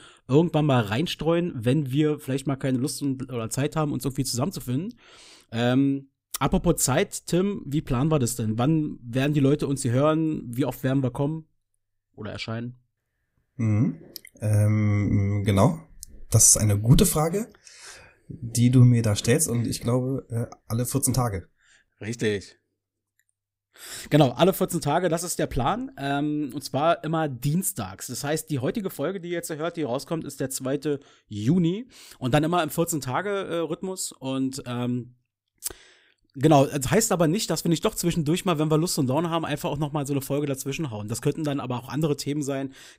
irgendwann mal reinstreuen, wenn wir vielleicht mal keine Lust oder Zeit haben, uns irgendwie zusammenzufinden. Ähm, apropos Zeit, Tim, wie planen wir das denn? Wann werden die Leute uns hier hören? Wie oft werden wir kommen? Oder erscheinen? Mhm. Ähm, genau, das ist eine gute Frage. Die du mir da stellst, und ich glaube, alle 14 Tage. Richtig. Genau, alle 14 Tage, das ist der Plan. Und zwar immer dienstags. Das heißt, die heutige Folge, die ihr jetzt hört, die rauskommt, ist der 2. Juni. Und dann immer im 14-Tage-Rhythmus. Und, ähm, Genau, das heißt aber nicht, dass wir nicht doch zwischendurch mal, wenn wir Lust und Laune haben, einfach auch nochmal so eine Folge dazwischen hauen. Das könnten dann aber auch andere Themen sein.